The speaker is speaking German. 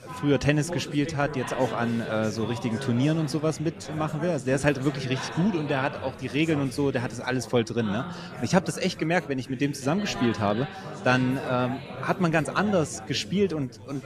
früher Tennis gespielt hat, jetzt auch an äh, so richtigen Turnieren und sowas mitmachen will. Also der ist halt wirklich richtig gut und der hat auch die Regeln und so, der hat das alles voll drin. Ne? Und ich habe das echt gemerkt, wenn ich mit dem zusammengespielt habe, dann ähm, hat man ganz anders gespielt und, und